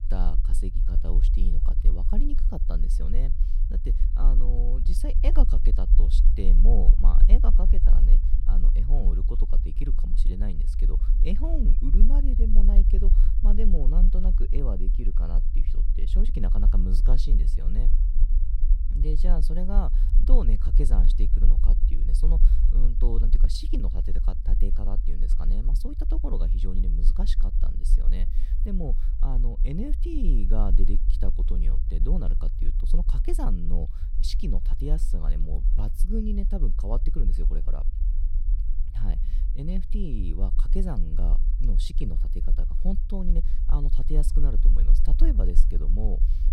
た稼ぎ方をしていいのかって分かりにくかったんですよね。だって、あの、実際絵が描けたとしても、ま、絵が描けたらね、あの、絵本を売ることができるかもしれないんですけど、絵本売るまででもないけど、ま、でもなんとなく絵はできるかなっていう人って正直なかなか難しいんですよね。で、じゃあ、それが、どうね、掛け算していくるのかっていうね、その、うんと、なんていうか、式の立てた、立て方っていうんですかね。まあ、そういったところが非常にね、難しかったんですよね。でも、あの、NFT が出てきたことによってどうなるかっていうと、その掛け算の式の立てやすさがね、もう抜群にね、多分変わってくるんですよ、これから。はい。NFT は掛け算が、ののの立立てて方が本当にねあの立てやすすくなると思います例えばですけども、う